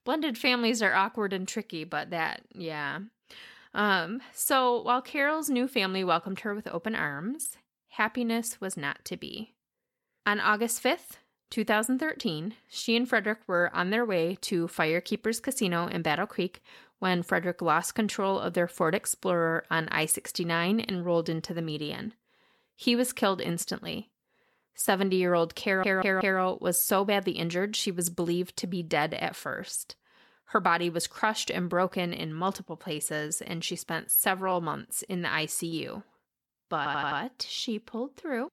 Blended families are awkward and tricky, but that, yeah. Um, so while Carol's new family welcomed her with open arms, happiness was not to be. On August 5th, 2013, she and Frederick were on their way to Firekeeper's Casino in Battle Creek when Frederick lost control of their Ford Explorer on I 69 and rolled into the median. He was killed instantly. 70 year old Carol was so badly injured she was believed to be dead at first. Her body was crushed and broken in multiple places, and she spent several months in the ICU. But she pulled through.